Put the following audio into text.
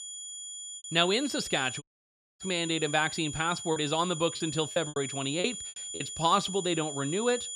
now in saskatchewan mask mandate and vaccine passport is on the books until february 28th it's possible they don't renew it